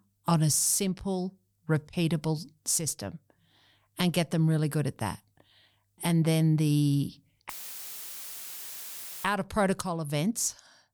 on a simple, repeatable system and get them really good at that. And then the out of protocol events